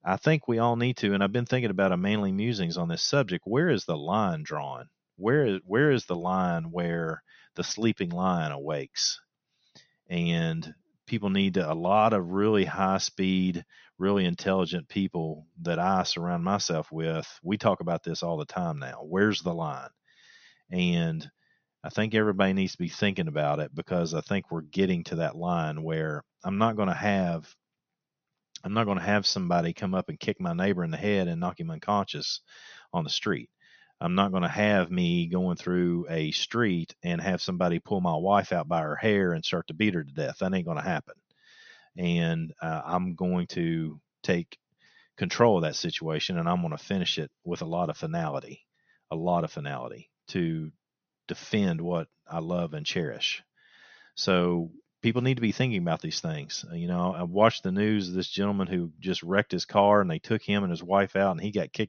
I think we all need to. And I've been thinking about a manly musings on this subject. Where is the line drawn? Where is where is the line where the sleeping lion awakes? And people need to, a lot of really high speed, really intelligent people that I surround myself with. We talk about this all the time now. Where's the line? And I think everybody needs to be thinking about it because I think we're getting to that line where I'm not going to have I'm not going to have somebody come up and kick my neighbor in the head and knock him unconscious on the street. I'm not going to have me going through a street and have somebody pull my wife out by her hair and start to beat her to death. That ain't going to happen. And uh, I'm going to take control of that situation and I'm going to finish it with a lot of finality. A lot of finality to defend what I love and cherish. So people need to be thinking about these things. You know, I watched the news of this gentleman who just wrecked his car and they took him and his wife out and he got